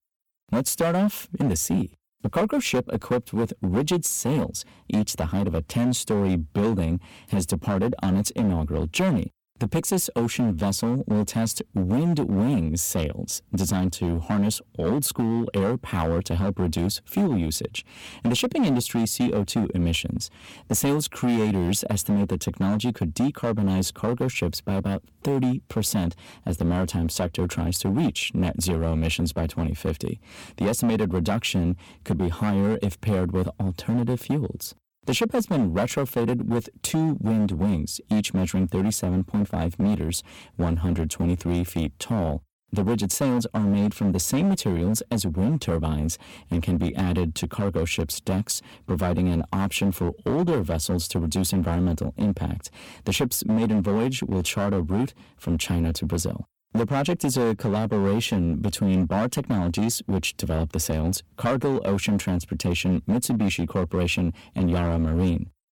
Let’s start off in the sea. A cargo ship equipped with rigid sails, each the height of a 10-story building, has departed on its inaugural journey. The Pixis ocean vessel will test wind wing sails designed to harness old school air power to help reduce fuel usage and the shipping industry's CO2 emissions. The sails' creators estimate the technology could decarbonize cargo ships by about 30% as the maritime sector tries to reach net zero emissions by 2050. The estimated reduction could be higher if paired with alternative fuels. The ship has been retrofitted with two wind wings, each measuring 37.5 meters, 123 feet tall. The rigid sails are made from the same materials as wind turbines and can be added to cargo ships' decks, providing an option for older vessels to reduce environmental impact. The ship's maiden voyage will chart a route from China to Brazil. The project is a collaboration between Bar Technologies, which developed the sails, Cargill Ocean Transportation, Mitsubishi Corporation, and Yara Marine.